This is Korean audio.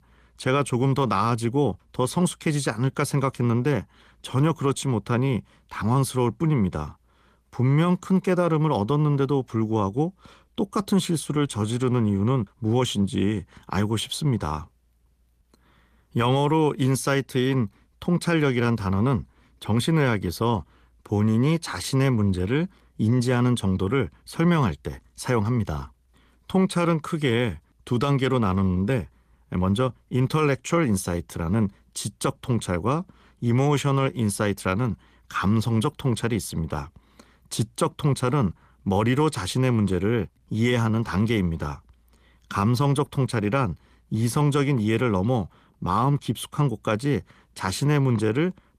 제가 조금 더 나아지고 더 성숙해지지 않을까 생각했는데 전혀 그렇지 못하니 당황스러울 뿐입니다. 분명 큰 깨달음을 얻었는데도 불구하고 똑같은 실수를 저지르는 이유는 무엇인지 알고 싶습니다. 영어로 인사이트인 통찰력이란 단어는 정신의학에서 본인이 자신의 문제를 인지하는 정도를 설명할 때 사용합니다. 통찰은 크게 두 단계로 나누는데, 먼저 인텔렉 n 얼 인사이트라는 지적 통찰과 이모셔널 인사이트라는 감성적 통찰이 있습니다. 지적 통찰은 머리로 자신의 문제를 이해하는 단계입니다. 감성적 통찰이란 이성적인 이해를 넘어 마음 깊숙한 곳까지 자신의 문제를